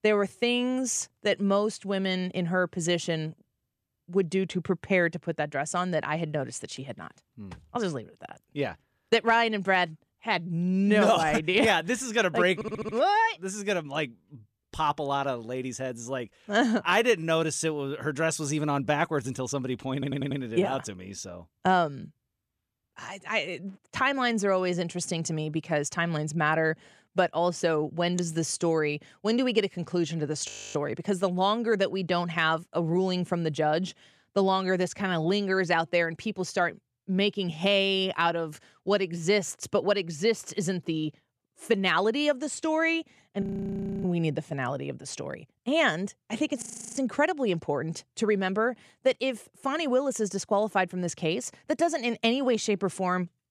there were things that most women in her position would do to prepare to put that dress on that I had noticed that she had not. Hmm. I'll just leave it at that. Yeah. That Ryan and Brad had no, no. idea. yeah, this is going like, to break... What? This is going to, like... Pop a lot of ladies' heads. Like I didn't notice it was her dress was even on backwards until somebody pointed it yeah. out to me. So um, I, I, timelines are always interesting to me because timelines matter. But also, when does the story? When do we get a conclusion to the story? Because the longer that we don't have a ruling from the judge, the longer this kind of lingers out there, and people start making hay out of what exists. But what exists isn't the. Finality of the story, and we need the finality of the story. And I think it's incredibly important to remember that if Fonnie Willis is disqualified from this case, that doesn't in any way, shape, or form